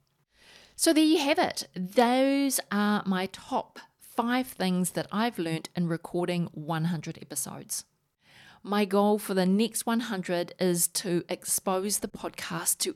So, there you have it. Those are my top five things that I've learned in recording 100 episodes. My goal for the next 100 is to expose the podcast to